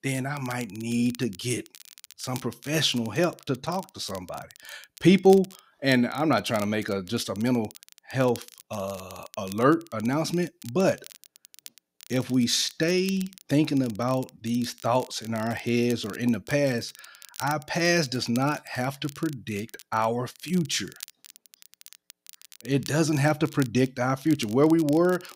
then I might need to get some professional help to talk to somebody. People and I'm not trying to make a just a mental Health uh, alert announcement. But if we stay thinking about these thoughts in our heads or in the past, our past does not have to predict our future. It doesn't have to predict our future. Where we were,